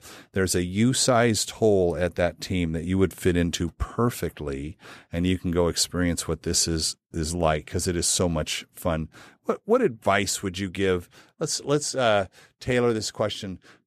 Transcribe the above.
there's a you sized hole at that team that you would fit into perfectly. And you can go experience what this is. Is like because it is so much fun. What what advice would you give? Let's let's uh, tailor this question